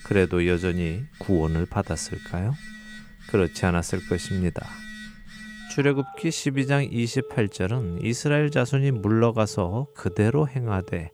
그래도 여전히 구원을 받았을까요? 그렇지 않았을 것입니다. 출애굽기 12장 28절은 이스라엘 자손이 물러가서 그대로 행하되